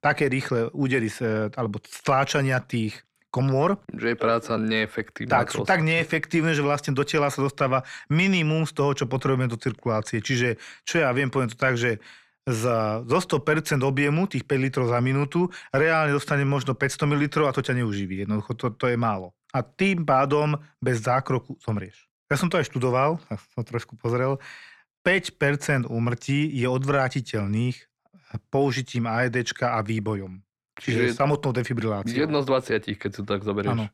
Také rýchle údery alebo stláčania tých komor. Že je práca neefektívna. Tak, sú tak neefektívne, že vlastne do tela sa dostáva minimum z toho, čo potrebujeme do cirkulácie. Čiže, čo ja viem, poviem to tak, že za, zo 100% objemu tých 5 litrov za minútu reálne dostane možno 500 ml a to ťa neuživí. Jednoducho to, to je málo. A tým pádom bez zákroku zomrieš. Ja som to aj študoval, ja som to trošku pozrel, 5% úmrtí je odvrátiteľných použitím AED a výbojom. Čiže, je samotnou defibriláciou. Jedno z 20, keď si to tak zoberieš.